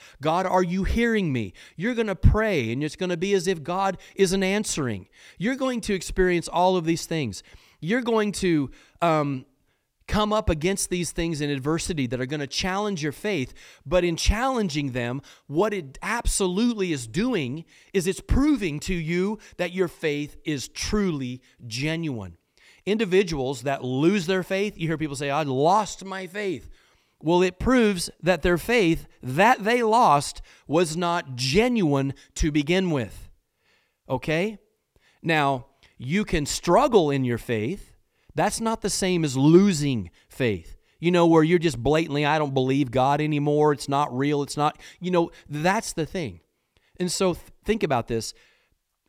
God, are you hearing me?" You're going to pray, and it's going to be as if God isn't answering. You're going to experience all of these things. You're going to. Um, Come up against these things in adversity that are going to challenge your faith. But in challenging them, what it absolutely is doing is it's proving to you that your faith is truly genuine. Individuals that lose their faith, you hear people say, I lost my faith. Well, it proves that their faith that they lost was not genuine to begin with. Okay? Now, you can struggle in your faith. That's not the same as losing faith, you know, where you're just blatantly, I don't believe God anymore. It's not real. It's not, you know, that's the thing. And so th- think about this.